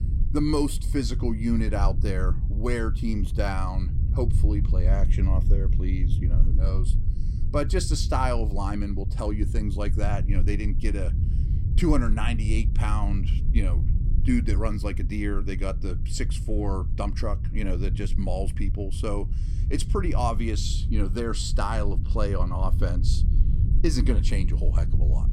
the most physical unit out there, wear teams down. Hopefully, play action off there, please. You know who knows. But just the style of Lyman will tell you things like that. You know, they didn't get a 298-pound, you know, dude that runs like a deer. They got the 6'4 dump truck, you know, that just mauls people. So it's pretty obvious, you know, their style of play on offense isn't gonna change a whole heck of a lot.